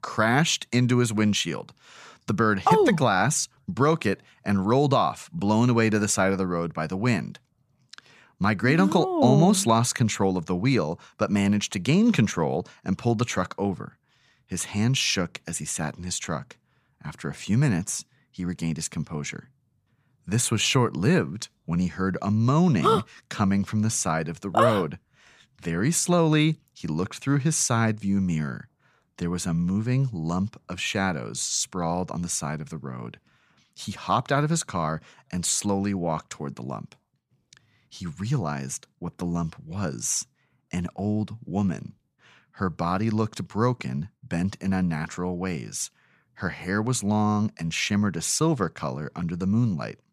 crashed into his windshield the bird hit oh. the glass broke it and rolled off blown away to the side of the road by the wind my great uncle no. almost lost control of the wheel but managed to gain control and pulled the truck over his hands shook as he sat in his truck after a few minutes he regained his composure this was short lived when he heard a moaning coming from the side of the road. Very slowly, he looked through his side view mirror. There was a moving lump of shadows sprawled on the side of the road. He hopped out of his car and slowly walked toward the lump. He realized what the lump was an old woman. Her body looked broken, bent in unnatural ways. Her hair was long and shimmered a silver color under the moonlight.